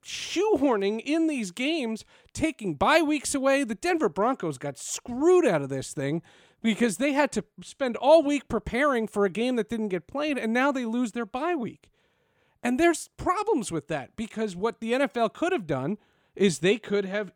shoehorning in these games, taking bye weeks away. The Denver Broncos got screwed out of this thing because they had to spend all week preparing for a game that didn't get played, and now they lose their bye week. And there's problems with that because what the NFL could have done is they could have